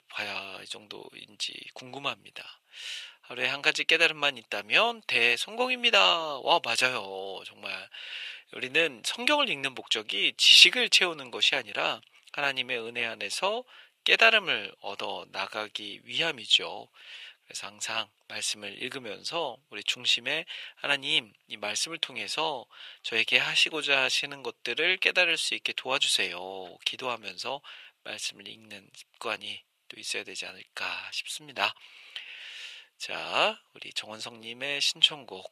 봐야 이 정도인지 궁금합니다. 하루에 한 가지 깨달음만 있다면 대성공입니다. 와, 맞아요. 정말. 우리는 성경을 읽는 목적이 지식을 채우는 것이 아니라 하나님의 은혜 안에서 깨달음을 얻어나가기 위함이죠. 그래서 항상 말씀을 읽으면서 우리 중심에 하나님 이 말씀을 통해서 저에게 하시고자 하시는 것들을 깨달을 수 있게 도와주세요. 기도하면서 말씀을 읽는 습관이 또 있어야 되지 않을까 싶습니다. 자 우리 정원성 님의 신청곡